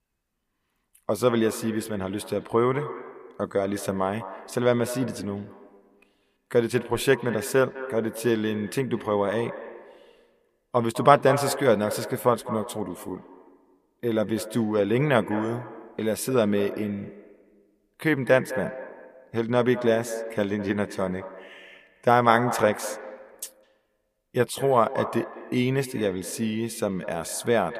Og så vil jeg sige, at hvis man har lyst til at prøve det, og gøre ligesom mig, så lad være med at sige det til nogen. Gør det til et projekt med dig selv. Gør det til en ting, du prøver af. Og hvis du bare danser skørt nok, så skal folk nok tro, du er fuld. Eller hvis du er længere nok ude, eller sidder med en... Køb en dansk vand. Hæld den op i et glas. Kald det en gin tonic. Der er mange tricks. Jeg tror, at det eneste, jeg vil sige, som er svært